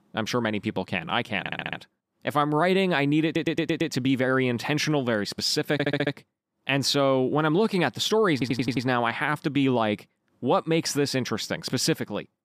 I'm sure many people can. I can't. If I'm writing, I need it to be very intentional, very specific and so when i'm looking at the stories now i have to be like what makes this interesting specifically